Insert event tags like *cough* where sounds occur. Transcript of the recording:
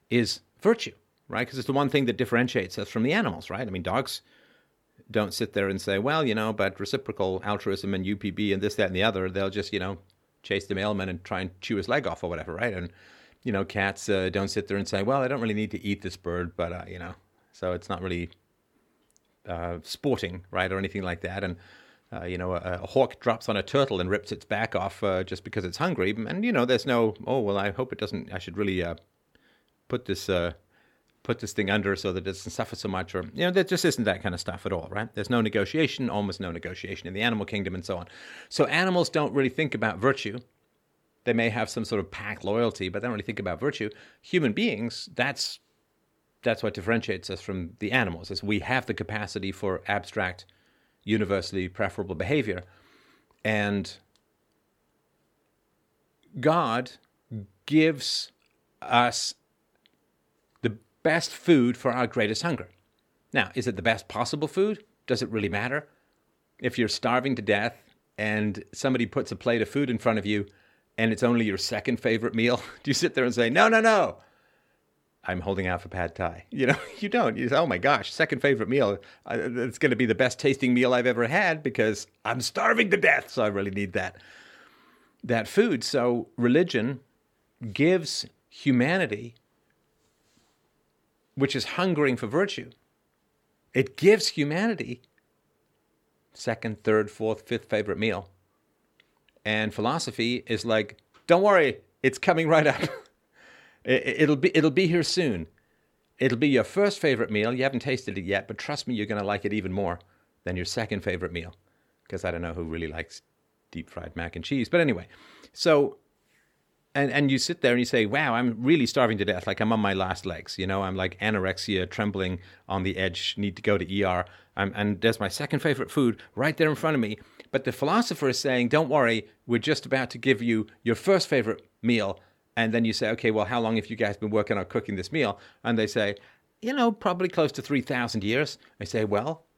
is virtue right because it's the one thing that differentiates us from the animals right i mean dogs don't sit there and say well you know but reciprocal altruism and upb and this that and the other they'll just you know chase the mailman and try and chew his leg off or whatever right and you know cats uh, don't sit there and say well i don't really need to eat this bird but uh, you know so it's not really uh sporting right or anything like that and uh, you know a, a hawk drops on a turtle and rips its back off uh, just because it's hungry and you know there's no oh well i hope it doesn't i should really uh, Put this, uh, put this thing under, so that it doesn't suffer so much, or you know, there just isn't that kind of stuff at all, right? There's no negotiation, almost no negotiation in the animal kingdom, and so on. So animals don't really think about virtue; they may have some sort of pack loyalty, but they don't really think about virtue. Human beings—that's that's what differentiates us from the animals. Is we have the capacity for abstract, universally preferable behavior, and God gives us best food for our greatest hunger now is it the best possible food does it really matter if you're starving to death and somebody puts a plate of food in front of you and it's only your second favorite meal do you sit there and say no no no i'm holding out for pad thai you know you don't you say oh my gosh second favorite meal it's going to be the best tasting meal i've ever had because i'm starving to death so i really need that that food so religion gives humanity which is hungering for virtue. It gives humanity second, third, fourth, fifth favorite meal. And philosophy is like, don't worry, it's coming right up. *laughs* it, it'll be it'll be here soon. It'll be your first favorite meal. You haven't tasted it yet, but trust me, you're gonna like it even more than your second favorite meal. Because I don't know who really likes deep-fried mac and cheese. But anyway, so. And, and you sit there and you say, wow, I'm really starving to death. Like I'm on my last legs. You know, I'm like anorexia, trembling on the edge, need to go to ER. I'm, and there's my second favorite food right there in front of me. But the philosopher is saying, don't worry, we're just about to give you your first favorite meal. And then you say, okay, well, how long have you guys been working on cooking this meal? And they say, you know, probably close to 3,000 years. I say, well,